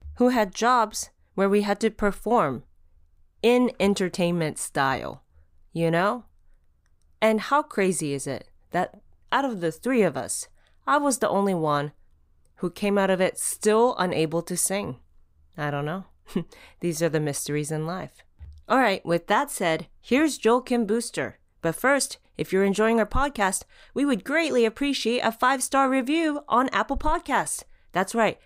who had jobs where we had to perform in entertainment style, you know? And how crazy is it that out of the three of us, I was the only one who came out of it still unable to sing? I don't know. These are the mysteries in life. All right, with that said, here's Joel Kim Booster. But first, if you're enjoying our podcast, we would greatly appreciate a five star review on Apple Podcasts. That's right,